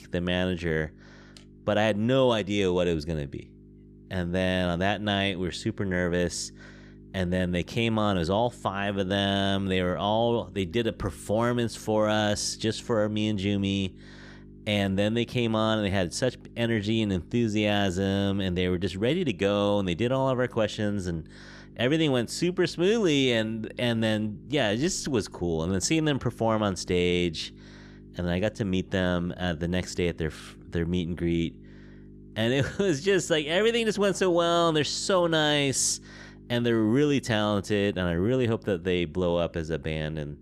the manager, but I had no idea what it was going to be. And then on that night, we were super nervous. And then they came on, it was all five of them. They were all, they did a performance for us just for me and Jumi and then they came on and they had such energy and enthusiasm and they were just ready to go and they did all of our questions and everything went super smoothly and, and then yeah it just was cool and then seeing them perform on stage and then i got to meet them uh, the next day at their their meet and greet and it was just like everything just went so well and they're so nice and they're really talented and i really hope that they blow up as a band and